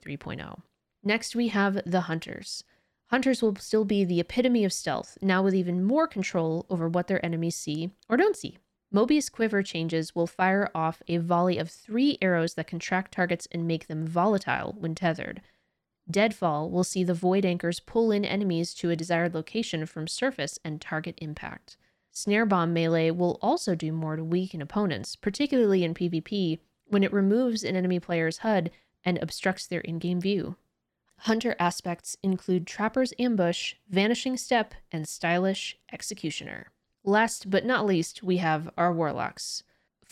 3.0. Next we have the Hunters hunters will still be the epitome of stealth now with even more control over what their enemies see or don't see mobius quiver changes will fire off a volley of three arrows that contract targets and make them volatile when tethered deadfall will see the void anchors pull in enemies to a desired location from surface and target impact snare bomb melee will also do more to weaken opponents particularly in pvp when it removes an enemy player's hud and obstructs their in-game view Hunter aspects include Trapper's Ambush, Vanishing Step, and Stylish Executioner. Last but not least, we have our Warlocks.